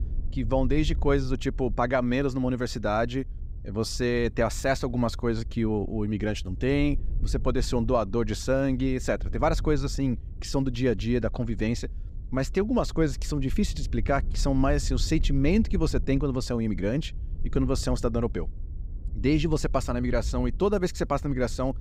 que vão desde coisas do tipo pagar menos numa universidade, você ter acesso a algumas coisas que o, o imigrante não tem, você poder ser um doador de sangue, etc. Tem várias coisas assim que são do dia a dia da convivência. Mas tem algumas coisas que são difíceis de explicar Que são mais assim, o sentimento que você tem Quando você é um imigrante e quando você é um cidadão europeu Desde você passar na imigração E toda vez que você passa na imigração